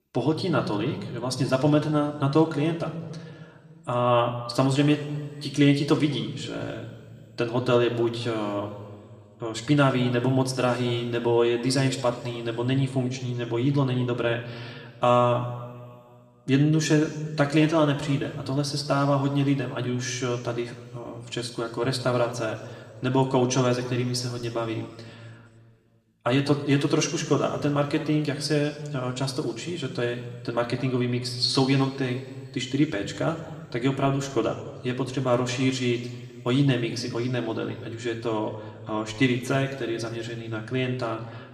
pohltí natolik, že vlastně zapomenete na, na toho klienta. A samozřejmě ti klienti to vidí, že ten hotel je buď špinavý, nebo moc drahý, nebo je design špatný, nebo není funkční, nebo jídlo není dobré a jednoduše ta klientela nepřijde a tohle se stává hodně lidem, ať už tady v Česku jako restaurace nebo koučové, ze kterými se hodně bavím. A je to, je to trošku škoda. A ten marketing, jak se často učí, že to je ten marketingový mix, jsou jenom ty, ty 4 péčka, tak je opravdu škoda. Je potřeba rozšířit o jiné mixy, o jiné modely, ať už je to 4C, který je zaměřený na klienta,